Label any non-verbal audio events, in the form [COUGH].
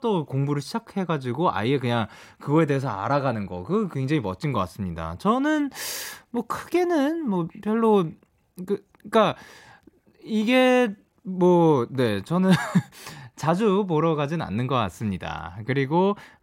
공부를 시작해 가지고 아예 그냥 그거에 대해서 알아가는 거 그거 굉장히 멋진 것 같습니다. 저는 뭐 크게는 뭐 별로 그 그러니까 이게 뭐네 저는. [LAUGHS] 자주 보러 가진 않는 것 같습니다. 그리고